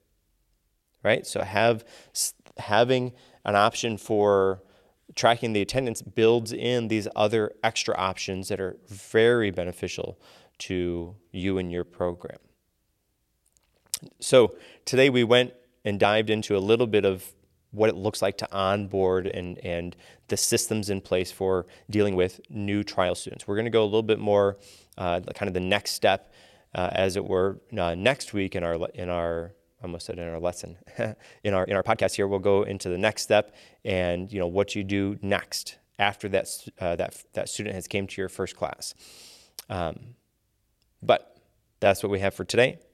Right. so have having an option for tracking the attendance builds in these other extra options that are very beneficial to you and your program so today we went and dived into a little bit of what it looks like to onboard and, and the systems in place for dealing with new trial students we're going to go a little bit more uh, kind of the next step uh, as it were uh, next week in our in our almost said in our lesson, in, our, in our podcast here, we'll go into the next step and, you know, what you do next after that, uh, that, that student has came to your first class. Um, but that's what we have for today.